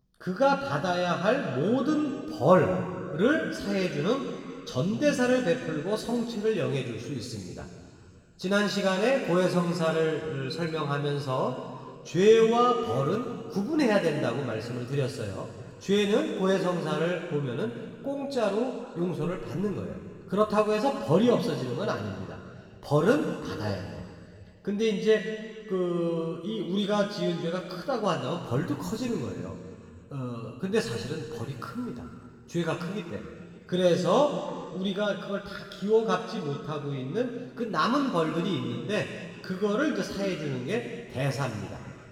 그가 받아야 할 모든 벌을 사해주는 전대사를 베풀고 성체를 영해줄 수 있습니다. 지난 시간에 고해성사를 설명하면서 죄와 벌은 구분해야 된다고 말씀을 드렸어요. 죄는 고해성사를 보면은 공짜로 용서를 받는 거예요. 그렇다고 해서 벌이 없어지는 건 아닙니다. 벌은 받아야 돼요. 근데 이제 그, 이, 우리가 지은 죄가 크다고 한다면 벌도 커지는 거예요. 어, 근데 사실은 벌이 큽니다. 죄가 크기 때문에. 그래서 우리가 그걸 다 기워 갚지 못하고 있는 그 남은 벌들이 있는데 그거를 이제 사해 주는 게 대사입니다.